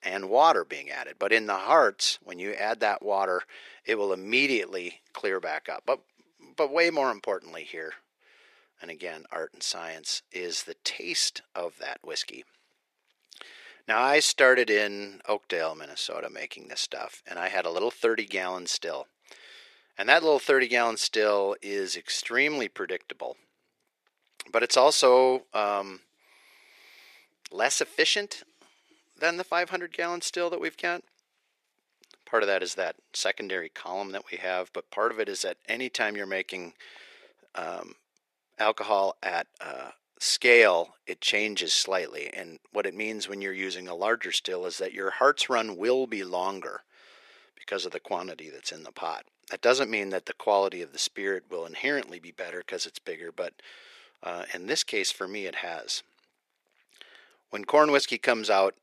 and water being added. But in the hearts, when you add that water, it will immediately clear back up. But But way more importantly here, and again art and science is the taste of that whiskey now i started in oakdale minnesota making this stuff and i had a little 30 gallon still and that little 30 gallon still is extremely predictable but it's also um, less efficient than the 500 gallon still that we've got part of that is that secondary column that we have but part of it is that any time you're making um, Alcohol at a uh, scale it changes slightly, and what it means when you're using a larger still is that your heart's run will be longer because of the quantity that's in the pot that doesn't mean that the quality of the spirit will inherently be better because it's bigger but uh, in this case for me it has when corn whiskey comes out